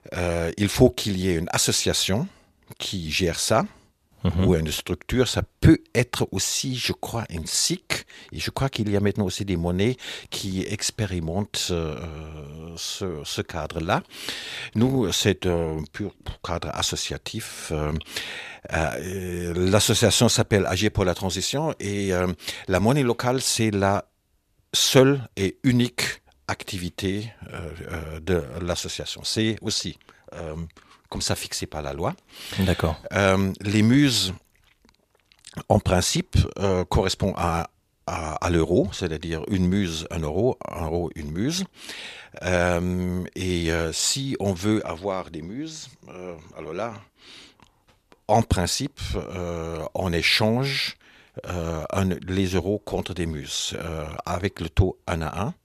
Euh, il faut qu'il y ait une association qui gère ça. Mmh. Ou une structure, ça peut être aussi, je crois, un cycle. Et je crois qu'il y a maintenant aussi des monnaies qui expérimentent euh, ce, ce cadre-là. Nous, c'est un pur cadre associatif. Euh, euh, l'association s'appelle Agir pour la transition et euh, la monnaie locale c'est la seule et unique activité euh, de l'association. C'est aussi. Euh, comme ça, fixé par la loi. D'accord. Euh, les muses, en principe, euh, correspondent à, à, à l'euro, c'est-à-dire une muse, un euro, un euro, une muse. Euh, et euh, si on veut avoir des muses, euh, alors là, en principe, euh, on échange euh, un, les euros contre des muses euh, avec le taux 1 à 1.